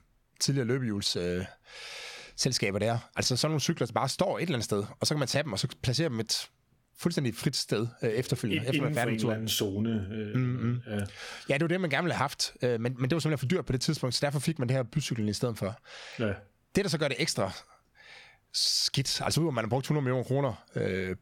tidligere løbehjulsselskaber øh, der. Altså sådan nogle cykler, der bare står et eller andet sted, og så kan man tage dem og så placere dem et... Fuldstændig et frit sted efterfølgende. Inden, inden for en, en eller anden zone. Øh, mm-hmm. ja. ja, det var det, man gerne ville have haft. Men, men det var simpelthen for dyrt på det tidspunkt. Så derfor fik man det her bycyklen i stedet for. Ja. Det, der så gør det ekstra skidt. Altså ud af, at man har brugt 100 millioner kroner.